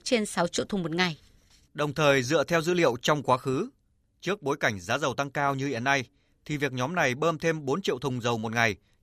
trên 6 triệu thùng một ngày. Đồng thời dựa theo dữ liệu trong quá khứ, trước bối cảnh giá dầu tăng cao như hiện nay thì việc nhóm này bơm thêm 4 triệu thùng dầu một ngày